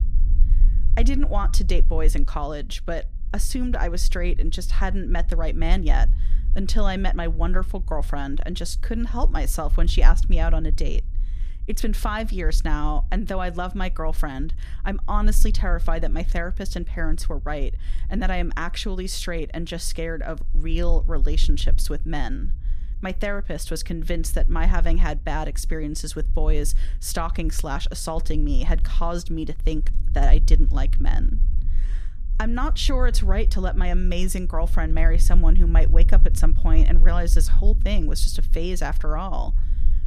I didn't want to date boys in college, but assumed I was straight and just hadn't met the right man yet until I met my wonderful girlfriend and just couldn't help myself when she asked me out on a date. It's been five years now, and though I love my girlfriend, I'm honestly terrified that my therapist and parents were right, and that I am actually straight and just scared of real relationships with men. My therapist was convinced that my having had bad experiences with boys stalking slash assaulting me had caused me to think that I didn't like men. I'm not sure it's right to let my amazing girlfriend marry someone who might wake up at some point and realize this whole thing was just a phase after all.